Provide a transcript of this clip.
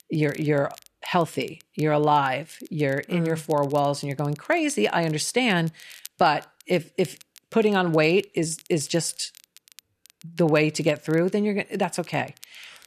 You're you're healthy. You're alive. You're mm-hmm. in your four walls, and you're going crazy. I understand. But if if putting on weight is is just the way to get through then you're gonna, that's okay